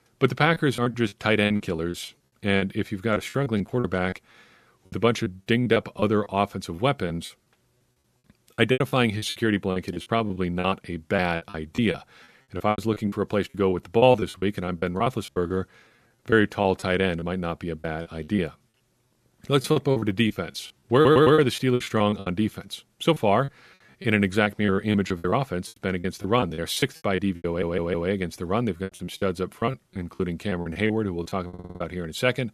but the Packers aren't just tight end killers. And if you've got a struggling quarterback with a bunch of dinged-up other offensive weapons, identifying his security blanket is probably not a bad idea. And if I was looking for a place to go with the ball this week, and I'm Ben Roethlisberger very tall tight end it might not be a bad idea let's flip over to defense where are the steelers strong on defense so far in an exact mirror image of their offense it's been against the run they are sixth by dvoa against the run they've got some studs up front including cameron hayward who we'll talk about here in a second